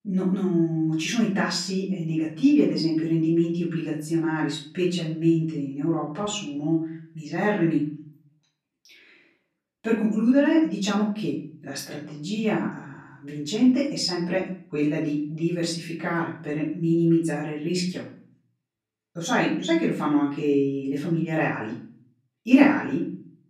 No, no, ci sono i tassi negativi, ad esempio i rendimenti obbligazionari, specialmente in Europa, sono miserrimi. Per concludere, diciamo che la strategia vincente è sempre quella di diversificare per minimizzare il rischio. Lo sai, lo sai che lo fanno anche le famiglie reali. I reali